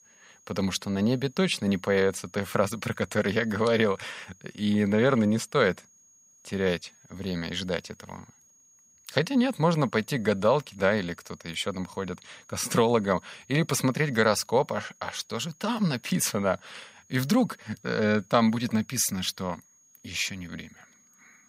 Потому что на небе точно не появится той фразы, про которую я говорил. И, наверное, не стоит терять время и ждать этого. Хотя нет, можно пойти к гадалке, да, или кто-то еще там ходит, к астрологам, или посмотреть гороскоп, а, а что же там написано? И вдруг э, там будет написано, что еще не время.